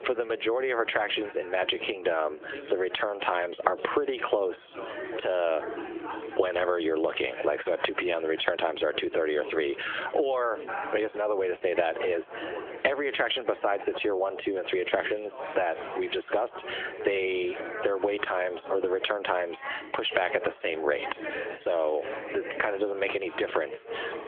for the majority of attractions in Magic Kingdom, the return times are pretty close to Whenever you're looking like, so at 2 p.m., the return times are at 2.30 or 3. Or I guess another way to say that is every attraction besides the tier 1, 2, and 3 attractions that we've discussed, they, their wait times or the return times push back at the same rate. So that kind of doesn't make any difference